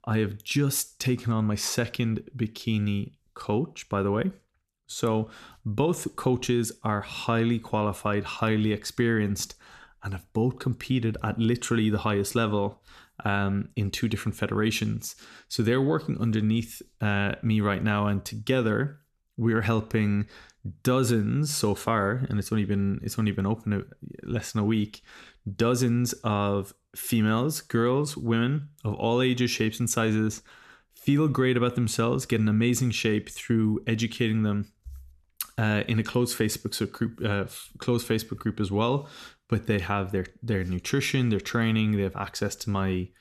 I have just taken on my second bikini coach, by the way. So, both coaches are highly qualified, highly experienced, and have both competed at literally the highest level um, in two different federations. So, they're working underneath uh, me right now, and together we are helping. Dozens so far, and it's only been it's only been open less than a week. Dozens of females, girls, women of all ages, shapes, and sizes feel great about themselves. Get an amazing shape through educating them uh, in a closed Facebook group. Uh, closed Facebook group as well, but they have their their nutrition, their training. They have access to my